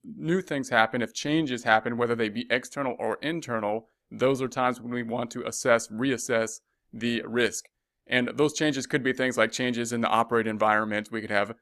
new things happen, if changes happen, whether they be external or internal, those are times when we want to assess, reassess the risk. And those changes could be things like changes in the operating environment. We could have